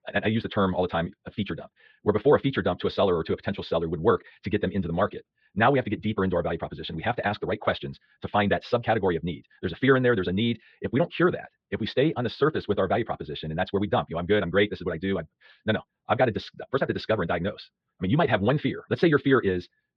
and I use the term all the time, a feature dump, where before a feature dump to a seller or to a potential seller would work to get them into the market. Now we have to get deeper into our value proposition. We have to ask the right questions to find that subcategory of need. There's a fear in there, there's a need. If we don't cure that, if we stay on the surface with our value proposition, and that's where we dump, you know, I'm good, I'm great, this is what I do, I no, no. I've got to dis- first I have to discover and diagnose. I mean, you might have one fear. Let's say your fear is,